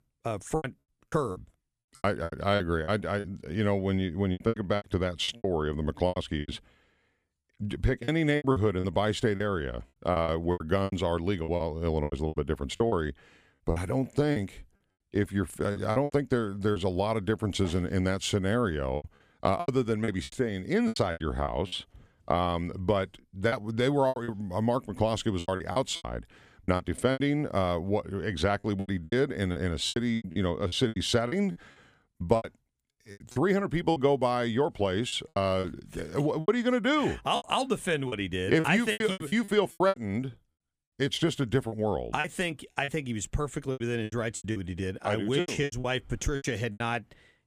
uh, front Curb, I, I, I agree. I, I you know when you when you think back to that story of the McCloskeys, d- pick any neighborhood in the bi-state area uh, where guns are legal. Well, Illinois is a little bit different story, but I don't think if you're I don't think there there's a lot of differences in, in that scenario, uh, other than maybe staying inside your house. Um, but that they were already Mark McCloskey was already outside. Not defending uh, what exactly what he did in a, in a city you know a city setting, but three hundred people go by your place. Uh, what are you going to do? I'll, I'll defend what he did. If you I think feel, he, if you feel threatened, it's just a different world. I think I think he was perfectly within his rights to do what he did. I, I wish too. his wife Patricia had not